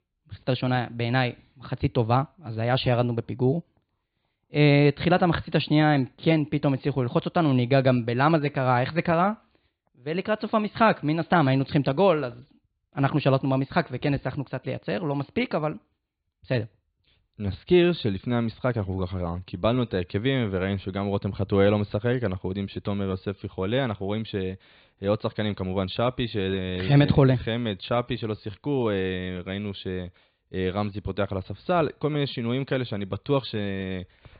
במכסת הראשונה בעיניי מחצית טובה, אז היה שירדנו בפיגור. Uh, תחילת המחצית השנייה הם כן פתאום הצליחו ללחוץ אותנו, ניגע גם בלמה זה קרה, איך זה קרה. ולקראת סוף המשחק, מן הסתם, היינו צריכים את הגול, אז אנחנו שלטנו במשחק וכן הצלחנו קצת לייצר, לא מספיק, אבל בסדר. נזכיר שלפני המשחק אנחנו ככה קיבלנו את ההרכבים וראינו שגם רותם חתואל לא משחק, אנחנו יודעים שתומר יוספי חולה, אנחנו רואים שעוד שחקנים, כמובן שפי, ש... חמד חולה, חמד, שפי שלא שיחקו, ראינו שרמזי פותח על הספסל, כל מ